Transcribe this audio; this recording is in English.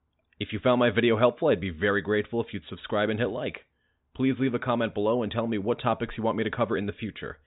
If you found my video helpful, I'd be very grateful if you'd subscribe and hit like. Please leave a comment below and tell me what topics you want me to cover in the future.